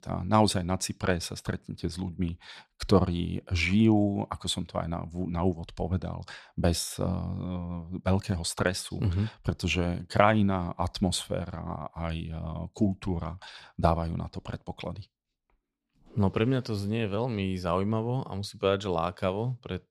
Naozaj na Cypre sa stretnite s ľuďmi, ktorí žijú, ako som to aj na úvod povedal, bez uh, veľkého stresu, uh-huh. pretože krajina, atmosféra aj kultúra dávajú na to predpoklady. No pre mňa to znie veľmi zaujímavo a musím povedať, že lákavo,